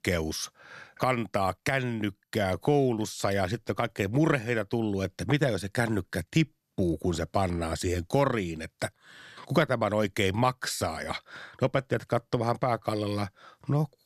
kantaa kännykkää koulussa ja sitten on kaikkein murheita tullut, että mitä jos se kännykkä tippuu kun se pannaan siihen koriin, että kuka tämän oikein maksaa. Ja opettajat katsovat vähän pääkallalla, no